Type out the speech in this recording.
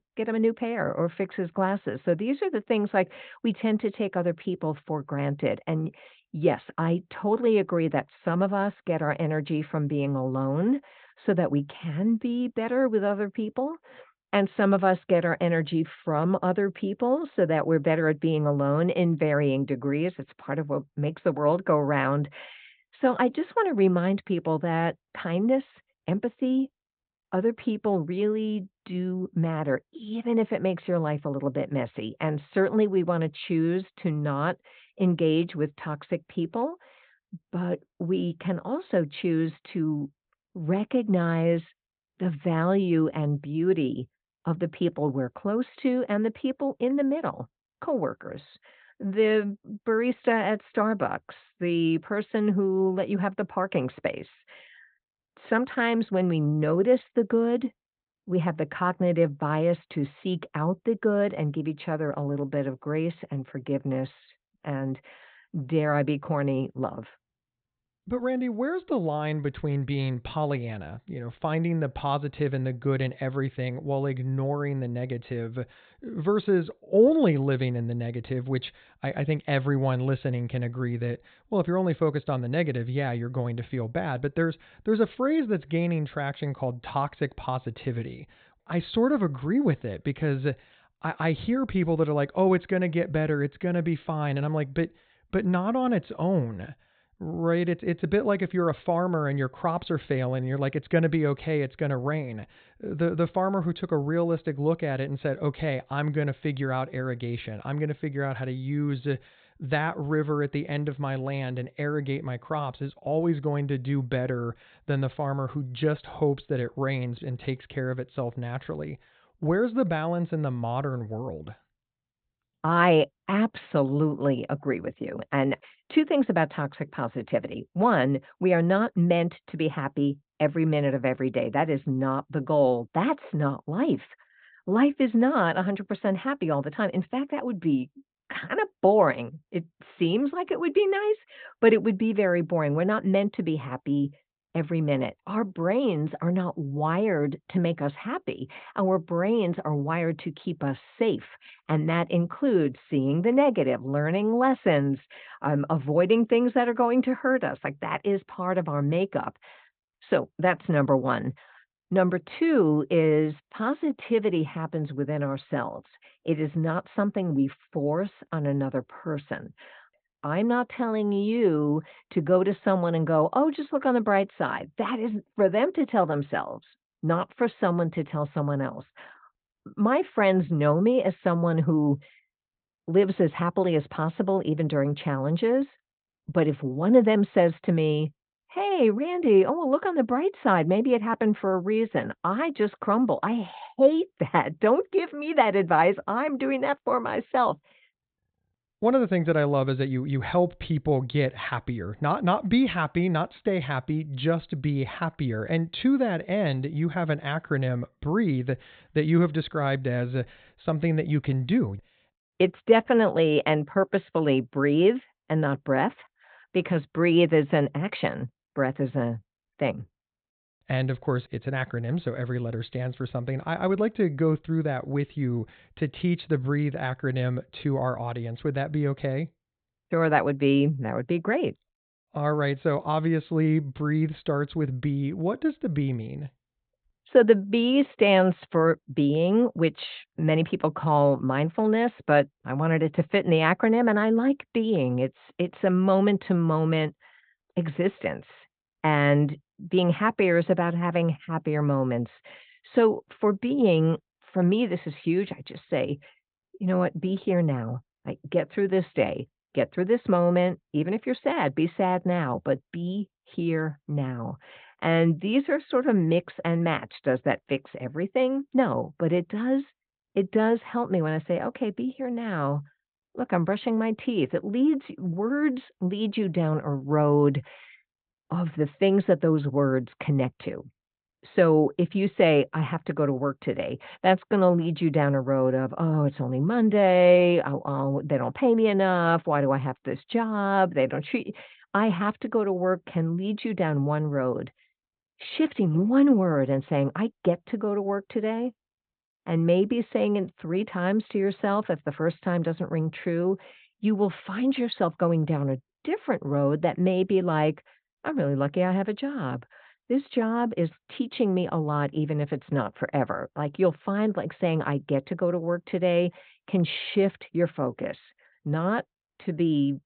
get him a new pair or fix his glasses. So, these are the things like we tend to take other people for granted. And yes, I totally agree that some of us get our energy from being alone so that we can be better with other people. And some of us get our energy from other people so that we're better at being alone in varying degrees. It's part of what makes the world go round. So, I just want to remind people that kindness, empathy, other people really do matter, even if it makes your life a little bit messy. And certainly, we want to choose to not engage with toxic people, but we can also choose to recognize the value and beauty of the people we're close to and the people in the middle, coworkers. The barista at Starbucks, the person who let you have the parking space. Sometimes, when we notice the good, we have the cognitive bias to seek out the good and give each other a little bit of grace and forgiveness and dare I be corny, love. But Randy, where's the line between being Pollyanna—you know, finding the positive and the good in everything while ignoring the negative—versus only living in the negative? Which I, I think everyone listening can agree that. Well, if you're only focused on the negative, yeah, you're going to feel bad. But there's there's a phrase that's gaining traction called toxic positivity. I sort of agree with it because I, I hear people that are like, "Oh, it's gonna get better. It's gonna be fine," and I'm like, "But, but not on its own." Right. It's, it's a bit like if you're a farmer and your crops are failing, and you're like, it's going to be okay. It's going to rain. The, the farmer who took a realistic look at it and said, okay, I'm going to figure out irrigation. I'm going to figure out how to use that river at the end of my land and irrigate my crops is always going to do better than the farmer who just hopes that it rains and takes care of itself naturally. Where's the balance in the modern world? I absolutely agree with you. And two things about toxic positivity. One, we are not meant to be happy every minute of every day. That is not the goal. That's not life. Life is not 100% happy all the time. In fact, that would be kind of boring. It seems like it would be nice, but it would be very boring. We're not meant to be happy. Every minute. Our brains are not wired to make us happy. Our brains are wired to keep us safe. And that includes seeing the negative, learning lessons, um, avoiding things that are going to hurt us. Like that is part of our makeup. So that's number one. Number two is positivity happens within ourselves, it is not something we force on another person. I'm not telling you to go to someone and go, oh, just look on the bright side. That is for them to tell themselves, not for someone to tell someone else. My friends know me as someone who lives as happily as possible, even during challenges. But if one of them says to me, hey, Randy, oh, look on the bright side, maybe it happened for a reason. I just crumble. I hate that. Don't give me that advice. I'm doing that for myself one of the things that i love is that you you help people get happier not not be happy not stay happy just be happier and to that end you have an acronym breathe that you have described as something that you can do it's definitely and purposefully breathe and not breath because breathe is an action breath is a thing and of course it's an acronym so every letter stands for something I, I would like to go through that with you to teach the breathe acronym to our audience would that be okay sure that would be that would be great all right so obviously breathe starts with b what does the b mean so the b stands for being which many people call mindfulness but i wanted it to fit in the acronym and i like being it's it's a moment to moment existence and being happier is about having happier moments so for being for me this is huge i just say you know what be here now like get through this day get through this moment even if you're sad be sad now but be here now and these are sort of mix and match does that fix everything no but it does it does help me when i say okay be here now look i'm brushing my teeth it leads words lead you down a road of the things that those words connect to, so if you say, "I have to go to work today," that's going to lead you down a road of, "Oh, it's only Monday. Oh, oh, they don't pay me enough. Why do I have this job? They don't treat." I have to go to work can lead you down one road. Shifting one word and saying, "I get to go to work today," and maybe saying it three times to yourself. If the first time doesn't ring true, you will find yourself going down a different road that may be like. I'm really lucky I have a job. This job is teaching me a lot, even if it's not forever. Like you'll find, like saying, I get to go to work today can shift your focus, not to be